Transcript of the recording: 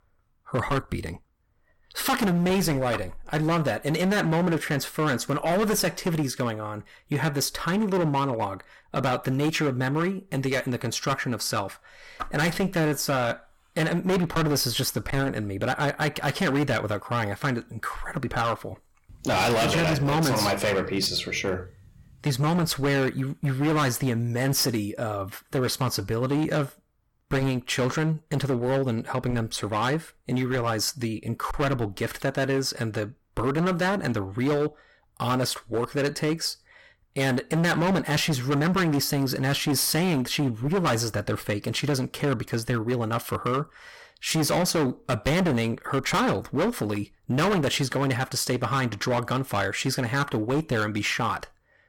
her heart beating fucking amazing writing i love that and in that moment of transference when all of this activity is going on you have this tiny little monologue about the nature of memory and the and the construction of self and i think that it's uh and maybe part of this is just the parent in me but i i, I can't read that without crying i find it incredibly powerful no i love you it these moments, it's one of my favorite pieces for sure these moments where you you realize the immensity of the responsibility of Bringing children into the world and helping them survive. And you realize the incredible gift that that is and the burden of that and the real honest work that it takes. And in that moment, as she's remembering these things and as she's saying, she realizes that they're fake and she doesn't care because they're real enough for her. She's also abandoning her child willfully, knowing that she's going to have to stay behind to draw gunfire. She's going to have to wait there and be shot